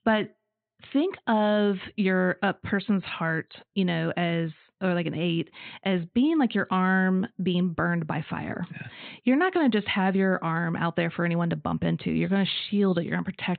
but think of your a person's heart you know as or like an eight as being like your arm being burned by fire yeah. you're not gonna just have your arm out there for anyone to bump into you're gonna shield it you're gonna